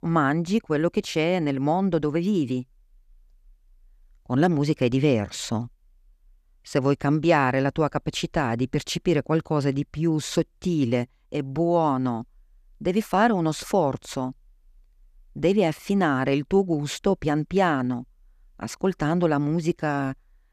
mangi quello che c'è nel mondo dove vivi. Con la musica è diverso. Se vuoi cambiare la tua capacità di percepire qualcosa di più sottile e buono, devi fare uno sforzo. Devi affinare il tuo gusto pian piano ascoltando la musica